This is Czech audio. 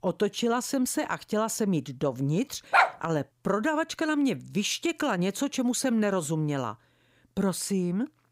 otočila jsem se a chtěla se jít dovnitř, ale prodavačka na mě vyštěkla něco, čemu jsem nerozuměla. Prosím,